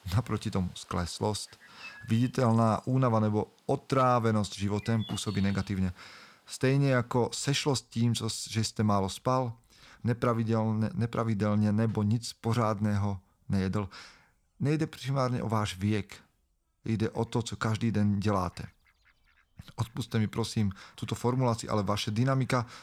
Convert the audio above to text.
Naproti tomu skleslosť, Viditelná únava nebo otrávenosť životem pôsobí negatívne. Stejne ako sešlosť tým, že ste málo spal, nepravidelne nebo nic pořádného nejedol. nejde primárne o váš viek. Ide o to, co každý deň děláte. Odpuste mi prosím túto formuláciu, ale vaša dynamika